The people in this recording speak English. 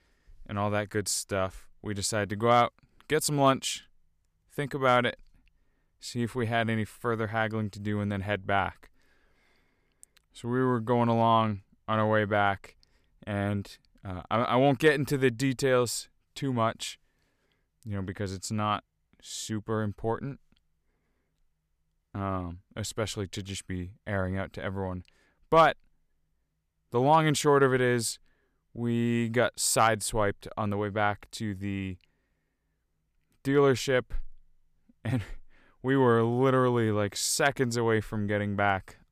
and all that good stuff, we decided to go out, get some lunch, think about it, see if we had any further haggling to do, and then head back. So, we were going along on our way back, and uh, I, I won't get into the details too much, you know, because it's not super important, um, especially to just be airing out to everyone. But the long and short of it is, we got sideswiped on the way back to the dealership, and we were literally like seconds away from getting back.